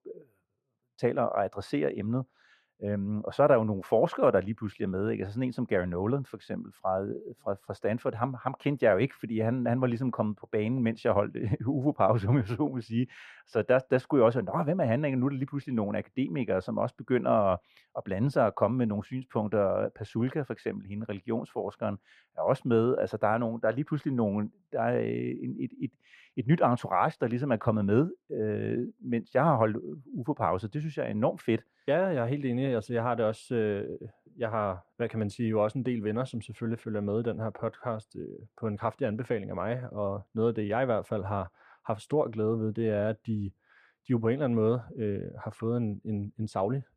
taler og adresserer emnet. Øhm, og så er der jo nogle forskere, der lige pludselig er med. Ikke? Altså sådan en som Gary Nolan, for eksempel, fra, fra, fra Stanford. Ham, ham kendte jeg jo ikke, fordi han, han var ligesom kommet på banen, mens jeg holdt UFO-pause, om jeg så må sige. Så der, der skulle jeg også have, Nå, hvem er han og Nu er der lige pludselig nogle akademikere, som også begynder at, at blande sig og komme med nogle synspunkter. Pasulka, for eksempel, hende, religionsforskeren, er også med. Altså der er, nogle, der er lige pludselig nogle, der er et, et, et, et nyt entourage, der ligesom er kommet med, øh, mens jeg har holdt UFO-pause. det synes jeg er enormt fedt. Ja, jeg er helt enig altså jeg har det også jeg har hvad kan man sige jo også en del venner som selvfølgelig følger med i den her podcast på en kraftig anbefaling af mig og noget af det jeg i hvert fald har haft stor glæde ved det er at de de jo på en eller anden måde øh, har fået en, en en savlig